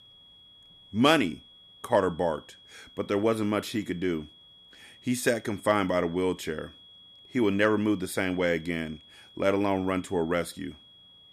Money, Carter barked, but there wasn't much he could do. He sat confined by the wheelchair. He would never move the same way again, let alone run to a rescue.